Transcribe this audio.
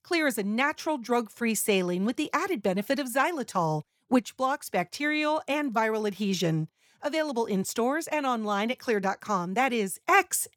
Clear is a natural, drug free saline with the added benefit of xylitol, which blocks bacterial and viral adhesion. Available in stores and online at clear.com. That is X